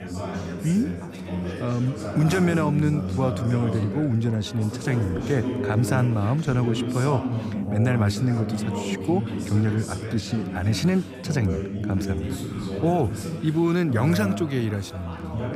음? 어, 운전면허 없는 부하 두 명을 데리고 운전하시는 차장님께 감사한 마음 전하고 싶어요. 맨날 맛있는 것도 사주시고 격려를 아끼지 않으시는 차장님. 감사합니다. 오, 이분은 영상 쪽에 일하시는 분